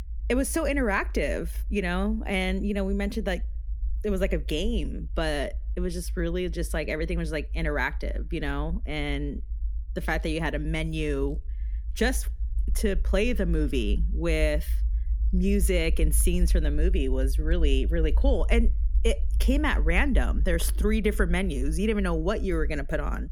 it was so interactive, you know? And, you know, we mentioned like it was like a game, but it was just really just like everything was like interactive, you know? And the fact that you had a menu just to play the movie with music and scenes from the movie was really, really cool. And it came at random. There's three different menus. You didn't even know what you were going to put on.